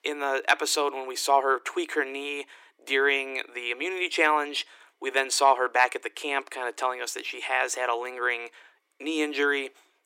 in the episode when we saw her tweak her knee during the immunity challenge. We then saw her back at the camp, kind of telling us that she has had a lingering knee injury